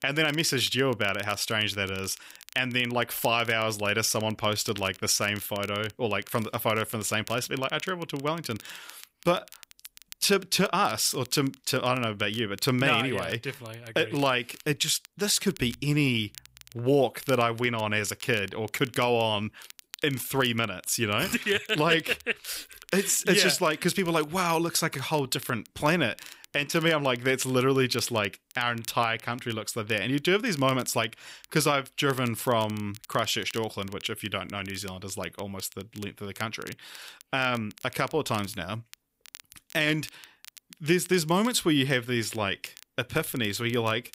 and then I messaged you about it. How strange that is! And then like five hours later, someone posted like the same photo, or like from the- a photo from the same place, be like, "I traveled to Wellington." But to to us, or to, to- I don't know about you, but to me no, anyway, yeah, definitely it, Like it just this could be any walk that i went on as a kid or could go on in three minutes you know yeah. like it's it's yeah. just like because people are like wow it looks like a whole different planet and to me i'm like that's literally just like our entire country looks like that and you do have these moments like because i've driven from christchurch to auckland which if you don't know new zealand is like almost the length of the country um a couple of times now and there's there's moments where you have these like epiphanies where you're like